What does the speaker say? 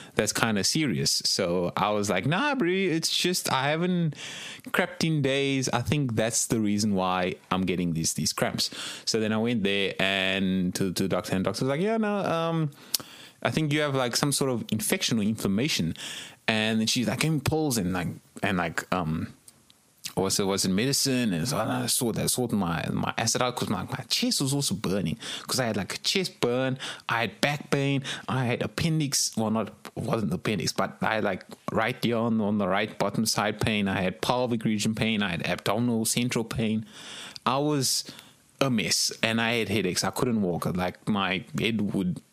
that's kind of serious so i was like nah bri it's just i haven't crept in days i think that's the reason why i'm getting these these cramps so then i went there and to, to the doctor and doctors like yeah no um I think you have like some sort of infectious inflammation, and then she's like giving and like and like um, it was in medicine and, so, and I saw that saw that my my acid Because my, my chest was also burning because I had like a chest burn. I had back pain. I had appendix Well not? Wasn't the appendix, but I had like right there on, on the right bottom side pain. I had pelvic region pain. I had abdominal central pain. I was a mess, and I had headaches. I couldn't walk. Like my it would.